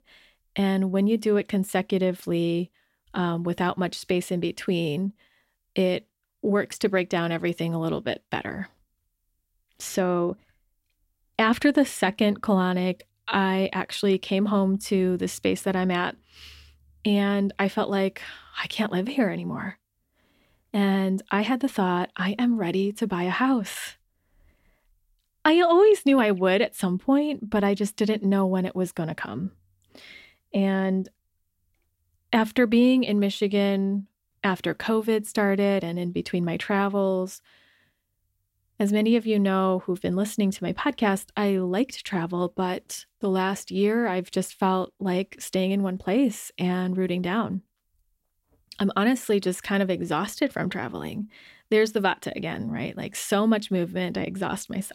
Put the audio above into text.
and when you do it consecutively um, without much space in between it, Works to break down everything a little bit better. So after the second colonic, I actually came home to the space that I'm at and I felt like I can't live here anymore. And I had the thought, I am ready to buy a house. I always knew I would at some point, but I just didn't know when it was going to come. And after being in Michigan, after COVID started and in between my travels. As many of you know who've been listening to my podcast, I like to travel, but the last year I've just felt like staying in one place and rooting down. I'm honestly just kind of exhausted from traveling. There's the vata again, right? Like so much movement, I exhaust